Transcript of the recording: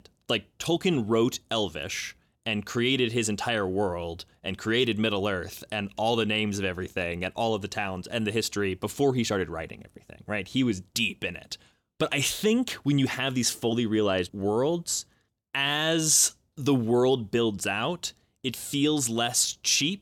Like Tolkien wrote Elvish and created his entire world and created Middle Earth and all the names of everything and all of the towns and the history before he started writing everything, right? He was deep in it. But I think when you have these fully realized worlds, as the world builds out, it feels less cheap